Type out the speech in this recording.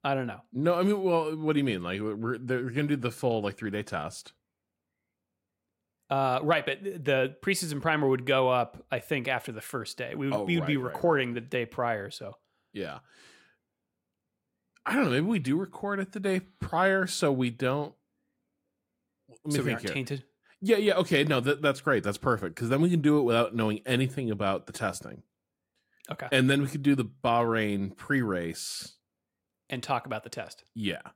i don't know no i mean well what do you mean like we're, we're going to do the full like three day test uh, right but the preseason primer would go up i think after the first day we would, oh, we would right, be recording right. the day prior so yeah i don't know maybe we do record at the day prior so we don't Let me so we tainted yeah, yeah, okay. No, th- that's great. That's perfect because then we can do it without knowing anything about the testing. Okay. And then we could do the Bahrain pre race and talk about the test. Yeah.